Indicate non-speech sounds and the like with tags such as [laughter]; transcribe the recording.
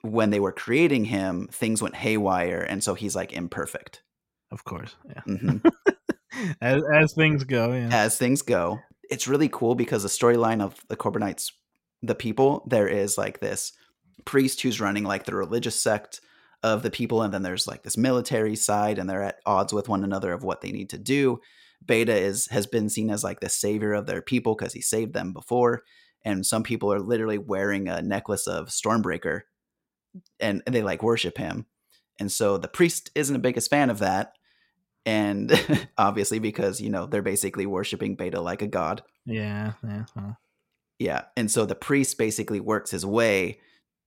when they were creating him things went haywire and so he's like imperfect of course. yeah. Mm-hmm. [laughs] as, as things go. Yeah. As things go. It's really cool because the storyline of the Corbinites, the people, there is like this priest who's running like the religious sect of the people. And then there's like this military side, and they're at odds with one another of what they need to do. Beta is, has been seen as like the savior of their people because he saved them before. And some people are literally wearing a necklace of Stormbreaker and they like worship him. And so the priest isn't a biggest fan of that, and [laughs] obviously because you know they're basically worshiping Beta like a god. Yeah, yeah, uh-huh. yeah. And so the priest basically works his way